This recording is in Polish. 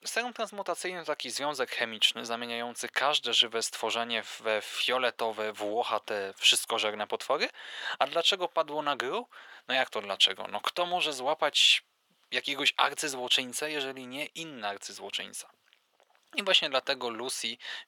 Serum transmutacyjny to taki związek chemiczny, zamieniający każde żywe stworzenie we fioletowe Włocha, te wszystkożerne potwory. A dlaczego padło na grół? No jak to dlaczego? No kto może złapać jakiegoś arcyzłoczyńcę, jeżeli nie inny arcyzłoczyńca? I właśnie dlatego Lucy